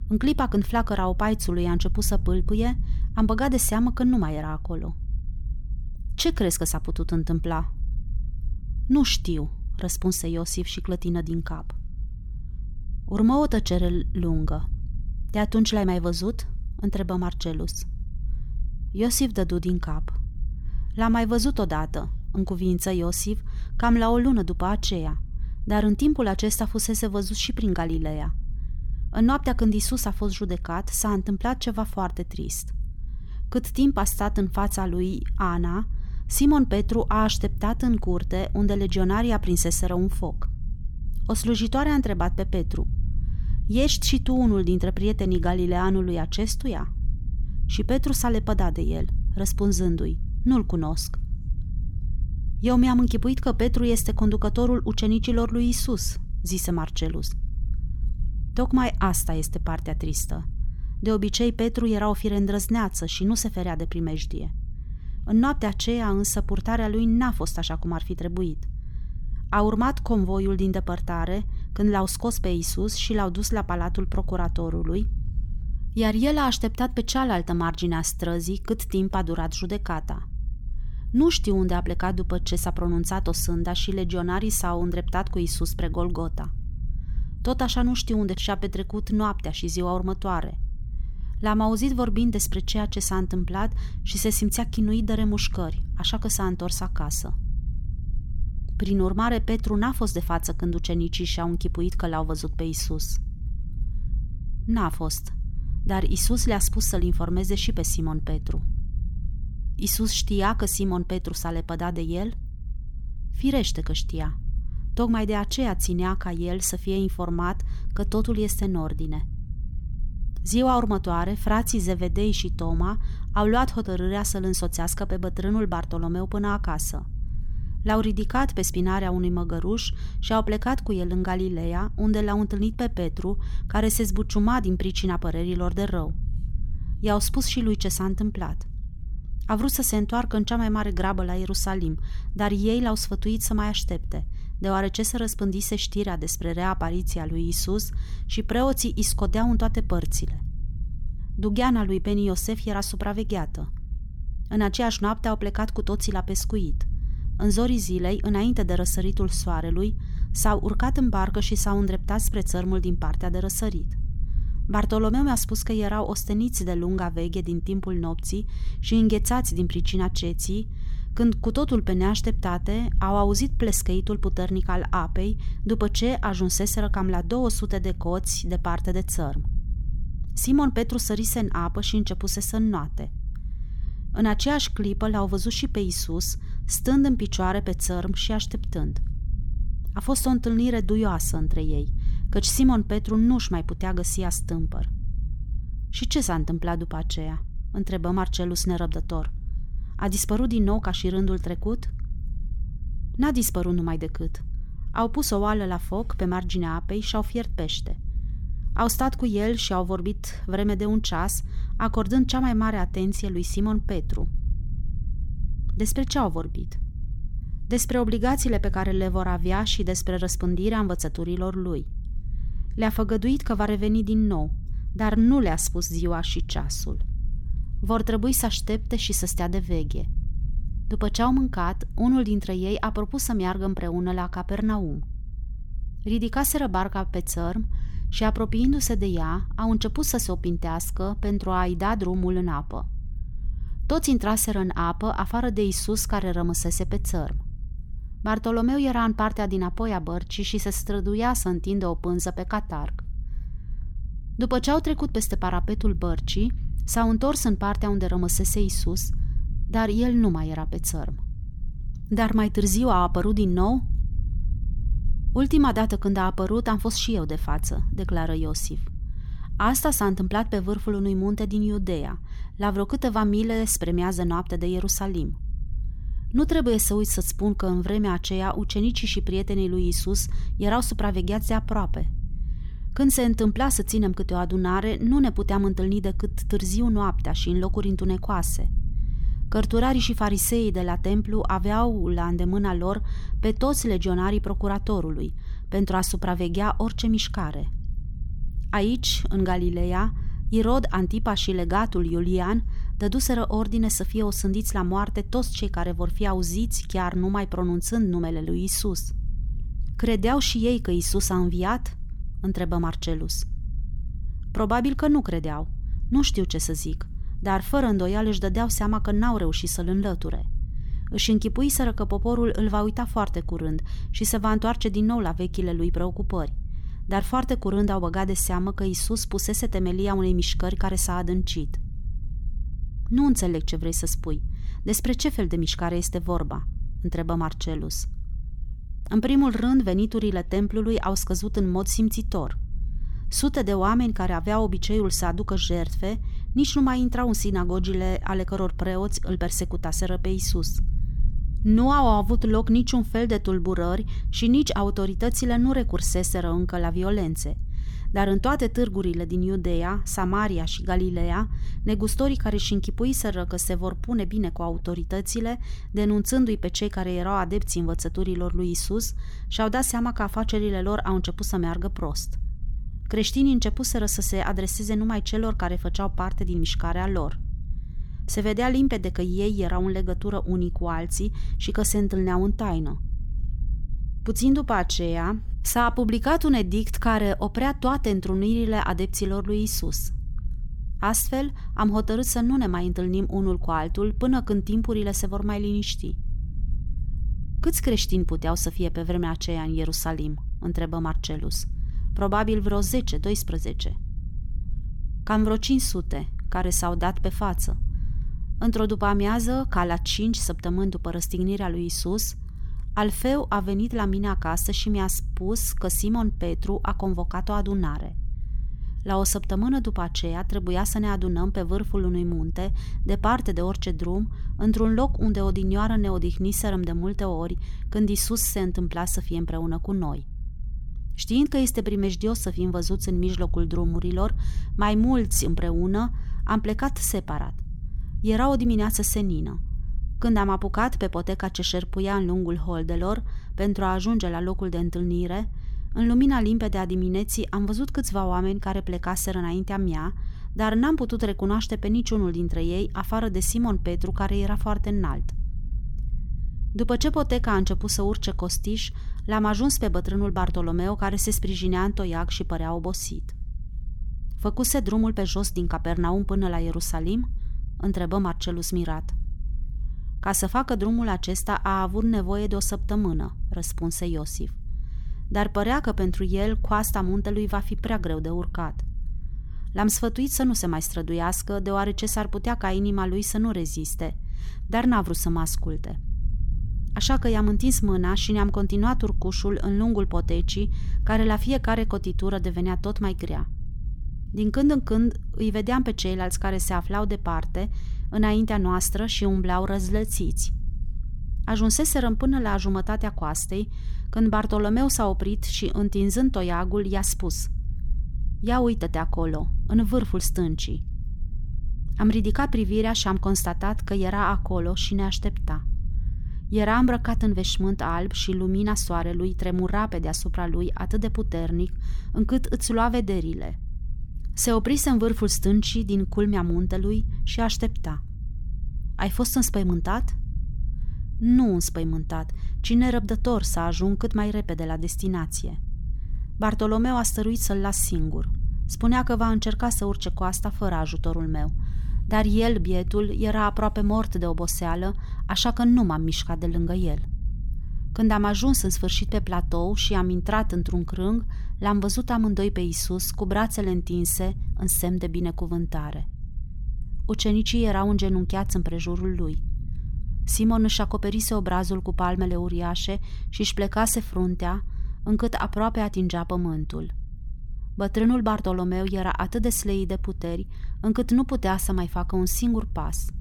În clipa când flacăra opaițului a început să pâlpâie, am băgat de seamă că nu mai era acolo. Ce crezi că s-a putut întâmpla? Nu știu, răspunse Iosif și clătină din cap. Urmă o tăcere lungă. De atunci l-ai mai văzut? Întrebă Marcelus. Iosif dădu din cap. l am mai văzut odată, în cuvință Iosif, cam la o lună după aceea, dar în timpul acesta fusese văzut și prin Galileea. În noaptea când Isus a fost judecat, s-a întâmplat ceva foarte trist. Cât timp a stat în fața lui Ana, Simon Petru a așteptat în curte unde legionarii aprinseseră un foc. O slujitoare a întrebat pe Petru, Ești și tu unul dintre prietenii galileanului acestuia?" Și Petru s-a lepădat de el, răspunzându-i, Nu-l cunosc." Eu mi-am închipuit că Petru este conducătorul ucenicilor lui Isus," zise Marcelus. Tocmai asta este partea tristă. De obicei, Petru era o fire îndrăzneață și nu se ferea de primejdie. În noaptea aceea însă purtarea lui n-a fost așa cum ar fi trebuit. A urmat convoiul din depărtare când l-au scos pe Isus și l-au dus la palatul procuratorului, iar el a așteptat pe cealaltă margine a străzii cât timp a durat judecata. Nu știu unde a plecat după ce s-a pronunțat o și legionarii s-au îndreptat cu Isus spre Golgota. Tot așa nu știu unde și-a petrecut noaptea și ziua următoare, L-am auzit vorbind despre ceea ce s-a întâmplat și se simțea chinuit de remușcări, așa că s-a întors acasă. Prin urmare, Petru n-a fost de față când ucenicii și-au închipuit că l-au văzut pe Isus. N-a fost, dar Isus le-a spus să-l informeze și pe Simon Petru. Isus știa că Simon Petru s-a lepădat de el? Firește că știa. Tocmai de aceea ținea ca el să fie informat că totul este în ordine. Ziua următoare, frații Zevedei și Toma au luat hotărârea să-l însoțească pe bătrânul Bartolomeu până acasă. L-au ridicat pe spinarea unui măgăruș și au plecat cu el în Galileea, unde l-au întâlnit pe Petru, care se zbuciuma din pricina părerilor de rău. I-au spus și lui ce s-a întâmplat. A vrut să se întoarcă în cea mai mare grabă la Ierusalim, dar ei l-au sfătuit să mai aștepte, deoarece se răspândise știrea despre reapariția lui Isus și preoții îi scodeau în toate părțile. Dugheana lui Beni Iosef era supravegheată. În aceeași noapte au plecat cu toții la pescuit. În zorii zilei, înainte de răsăritul soarelui, s-au urcat în barcă și s-au îndreptat spre țărmul din partea de răsărit. Bartolomeu mi-a spus că erau osteniți de lunga veche din timpul nopții și înghețați din pricina ceții, când cu totul pe neașteptate au auzit plescăitul puternic al apei după ce ajunseseră cam la 200 de coți departe de țărm. Simon Petru sărise în apă și începuse să înnoate. În aceeași clipă l-au văzut și pe Isus, stând în picioare pe țărm și așteptând. A fost o întâlnire duioasă între ei, căci Simon Petru nu și mai putea găsi astâmpăr. Și ce s-a întâmplat după aceea? Întrebă Marcelus nerăbdător. A dispărut din nou ca și rândul trecut? N-a dispărut numai decât. Au pus o oală la foc pe marginea apei și au fiert pește. Au stat cu el și au vorbit vreme de un ceas, acordând cea mai mare atenție lui Simon Petru. Despre ce au vorbit? despre obligațiile pe care le vor avea și despre răspândirea învățăturilor lui. Le-a făgăduit că va reveni din nou, dar nu le-a spus ziua și ceasul. Vor trebui să aștepte și să stea de veche. După ce au mâncat, unul dintre ei a propus să meargă împreună la Capernaum. Ridicaseră barca pe țărm și, apropiindu-se de ea, au început să se opintească pentru a-i da drumul în apă. Toți intraseră în apă afară de Isus care rămăsese pe țărm. Bartolomeu era în partea din apoi a bărcii și se străduia să întindă o pânză pe catarg. După ce au trecut peste parapetul bărcii, s-au întors în partea unde rămăsese Isus, dar el nu mai era pe țărm. Dar mai târziu a apărut din nou? Ultima dată când a apărut am fost și eu de față, declară Iosif. Asta s-a întâmplat pe vârful unui munte din Iudea, la vreo câteva mile spre noapte de Ierusalim. Nu trebuie să uiți să spun că, în vremea aceea, ucenicii și prietenii lui Isus erau supravegheați de aproape. Când se întâmpla să ținem câte o adunare, nu ne puteam întâlni decât târziu noaptea și în locuri întunecoase. Cărturarii și fariseii de la Templu aveau la îndemâna lor pe toți legionarii procuratorului, pentru a supraveghea orice mișcare. Aici, în Galileea... Irod, Antipa și legatul Iulian dăduseră ordine să fie osândiți la moarte toți cei care vor fi auziți chiar numai pronunțând numele lui Isus. Credeau și ei că Isus a înviat? întrebă Marcelus. Probabil că nu credeau. Nu știu ce să zic, dar fără îndoială își dădeau seama că n-au reușit să-l înlăture. Își închipuiseră că poporul îl va uita foarte curând și se va întoarce din nou la vechile lui preocupări. Dar foarte curând au băgat de seamă că Isus pusese temelia unei mișcări care s-a adâncit. Nu înțeleg ce vrei să spui. Despre ce fel de mișcare este vorba? întrebă Marcelus. În primul rând, veniturile templului au scăzut în mod simțitor. Sute de oameni care aveau obiceiul să aducă jertfe nici nu mai intrau în sinagogile ale căror preoți îl persecutaseră pe Isus. Nu au avut loc niciun fel de tulburări și nici autoritățile nu recurseseră încă la violențe. Dar în toate târgurile din Iudeea, Samaria și Galilea, negustorii care și închipuiseră că se vor pune bine cu autoritățile, denunțându-i pe cei care erau adepți învățăturilor lui Isus, și-au dat seama că afacerile lor au început să meargă prost. Creștinii începuseră să se adreseze numai celor care făceau parte din mișcarea lor. Se vedea limpede că ei erau în legătură unii cu alții și că se întâlneau în taină. Puțin după aceea, s-a publicat un edict care oprea toate întrunirile adepților lui Isus. Astfel, am hotărât să nu ne mai întâlnim unul cu altul până când timpurile se vor mai liniști. Câți creștini puteau să fie pe vremea aceea în Ierusalim? întrebă Marcelus. Probabil vreo 10-12. Cam vreo 500 care s-au dat pe față. Într-o după ca la cinci săptămâni după răstignirea lui Isus, Alfeu a venit la mine acasă și mi-a spus că Simon Petru a convocat o adunare. La o săptămână după aceea trebuia să ne adunăm pe vârful unui munte, departe de orice drum, într-un loc unde odinioară ne odihniserăm de multe ori când Isus se întâmpla să fie împreună cu noi. Știind că este primejdios să fim văzuți în mijlocul drumurilor, mai mulți împreună, am plecat separat. Era o dimineață senină. Când am apucat pe poteca ce șerpuia în lungul holdelor pentru a ajunge la locul de întâlnire, în lumina limpede a dimineții am văzut câțiva oameni care plecaseră înaintea mea, dar n-am putut recunoaște pe niciunul dintre ei, afară de Simon Petru, care era foarte înalt. După ce poteca a început să urce costiș, l-am ajuns pe bătrânul Bartolomeu, care se sprijinea în toiac și părea obosit. Făcuse drumul pe jos din Capernaum până la Ierusalim, Întrebă Marcelus Mirat. Ca să facă drumul acesta, a avut nevoie de o săptămână, răspunse Iosif. Dar părea că pentru el coasta muntelui va fi prea greu de urcat. L-am sfătuit să nu se mai străduiască, deoarece s-ar putea ca inima lui să nu reziste, dar n-a vrut să mă asculte. Așa că i-am întins mâna și ne-am continuat urcușul în lungul potecii, care la fiecare cotitură devenea tot mai grea. Din când în când îi vedeam pe ceilalți care se aflau departe, înaintea noastră și umblau răzlățiți. Ajunseserăm până la jumătatea coastei, când Bartolomeu s-a oprit și, întinzând toiagul, i-a spus Ia uită-te acolo, în vârful stâncii." Am ridicat privirea și am constatat că era acolo și ne aștepta. Era îmbrăcat în veșmânt alb și lumina soarelui tremura pe deasupra lui atât de puternic încât îți lua vederile. Se oprise în vârful stâncii, din culmea muntelui, și aștepta. Ai fost înspăimântat? Nu înspăimântat, ci nerăbdător să ajung cât mai repede la destinație. Bartolomeu a stăruit să-l las singur. Spunea că va încerca să urce cu asta fără ajutorul meu, dar el, bietul, era aproape mort de oboseală, așa că nu m-am mișcat de lângă el. Când am ajuns în sfârșit pe platou și am intrat într-un crâng, l-am văzut amândoi pe Isus cu brațele întinse în semn de binecuvântare. Ucenicii erau în genunchiați în prejurul lui. Simon își acoperise obrazul cu palmele uriașe și își plecase fruntea, încât aproape atingea pământul. Bătrânul Bartolomeu era atât de slei de puteri, încât nu putea să mai facă un singur pas.